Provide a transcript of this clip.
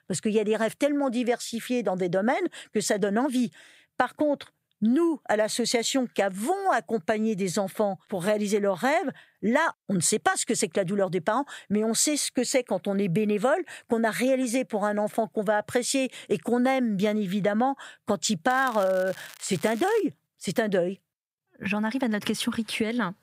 parce qu'il y a des rêves tellement diversifiés dans des domaines que ça donne envie. Par contre, nous à l'association qu'avons accompagné des enfants pour réaliser leurs rêves, là, on ne sait pas ce que c'est que la douleur des parents, mais on sait ce que c'est quand on est bénévole, qu'on a réalisé pour un enfant qu'on va apprécier et qu'on aime bien évidemment. Quand il part, euh, c'est un deuil. C'est un deuil. J'en arrive à notre question rituelle.